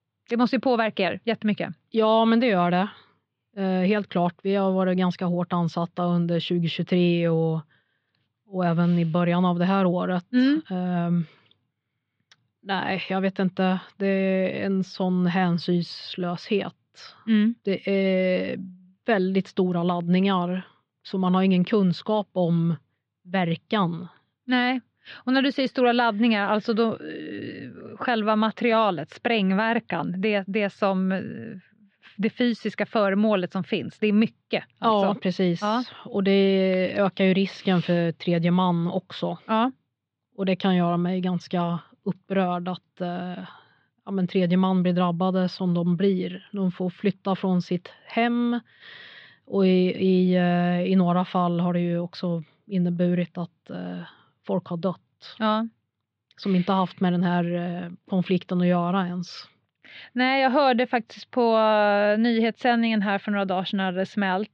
Det måste ju påverka er jättemycket. Ja, men det gör det. Helt klart. Vi har varit ganska hårt ansatta under 2023 och, och även i början av det här året. Mm. Um, nej, jag vet inte. Det är en sån hänsynslöshet. Mm. Det är väldigt stora laddningar, så man har ingen kunskap om verkan. Nej, och När du säger stora laddningar... alltså då, Själva materialet, sprängverkan... det, det som... Det fysiska föremålet som finns, det är mycket. Alltså. Ja, precis. Ja. Och Det ökar ju risken för tredje man också. Ja. Och Det kan göra mig ganska upprörd att eh, ja, men tredje man blir drabbade som de blir. De får flytta från sitt hem. Och i, i, I några fall har det ju också inneburit att eh, folk har dött ja. som inte har haft med den här eh, konflikten att göra ens. Nej, jag hörde faktiskt på nyhetssändningen här för några dagar sedan när det